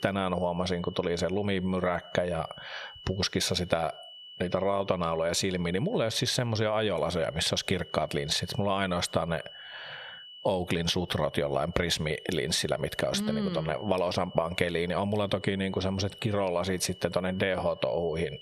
tänään, huomasin, kun tuli se lumimyräkkä ja puskissa sitä niitä rautanauloja silmiin, niin mulla ei siis semmoisia ajolaseja, missä olisi kirkkaat linssit. Mulla on ainoastaan ne Oaklin sutrat jollain prismilinssillä, mitkä on mm. sitten niinku tuonne valoisampaan keliin. on mulla toki niinku semmoiset kirollasit sitten tuonne DH-touhuihin,